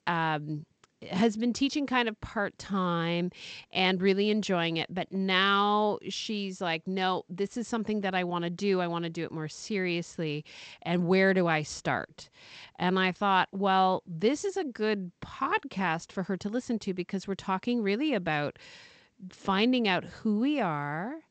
um, has been teaching kind of part time and really enjoying it, but now she's like, No, this is something that I want to do, I want to do it more seriously. And where do I start? And I thought, Well, this is a good podcast for her to listen to because we're talking really about finding out who we are